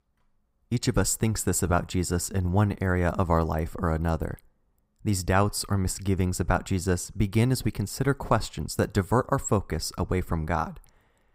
Each of us thinks this about Jesus in one area of our life or another. These doubts or misgivings about Jesus begin as we consider questions that divert our focus away from God.